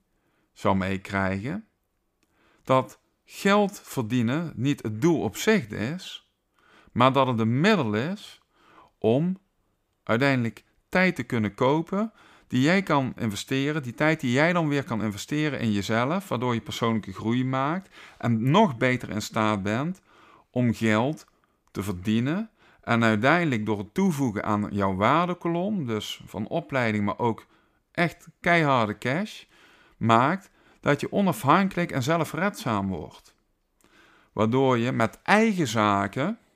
zou meekrijgen, dat geld verdienen niet het doel op zich is, maar dat het een middel is om uiteindelijk tijd te kunnen kopen. Die jij kan investeren, die tijd die jij dan weer kan investeren in jezelf. Waardoor je persoonlijke groei maakt. En nog beter in staat bent om geld te verdienen. En uiteindelijk door het toevoegen aan jouw waardekolom, dus van opleiding, maar ook echt keiharde cash. maakt dat je onafhankelijk en zelfredzaam wordt. Waardoor je met eigen zaken